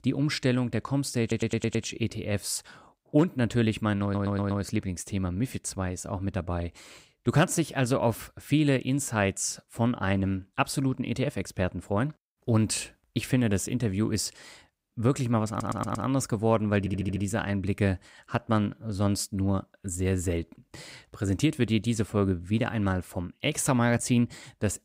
die Umstellung der ComStage ETFs und natürlich mein neues Lieblingsthema, Mifid 2 ist auch mit dabei. Du kannst dich also auf viele Insights von einem absoluten ETF-Experten freuen. Und ich finde, das Interview ist wirklich mal was anderes geworden, weil diese Einblicke hat man sonst nur sehr selten. Präsentiert wird dir diese Folge wieder einmal vom Extra-Magazin. Das